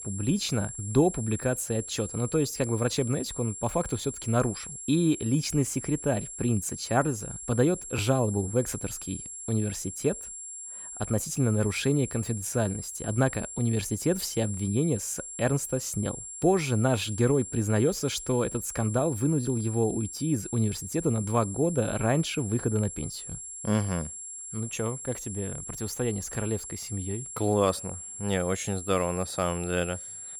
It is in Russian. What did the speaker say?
публично до публикации отчета. Ну то есть как бы врачебную этику он по факту все-таки нарушил. И личный секретарь принца Чарльза подает жалобу в Эксетерский университет относительно нарушения конфиденциальности. Однако университет все обвинения с Эрнста снял. Позже наш герой признается, что этот скандал вынудил его уйти из университета на два года раньше выхода на пенсию. Угу. Ну чё, как тебе противостояние с королевской семьей? Классно. Не, очень здорово на самом деле.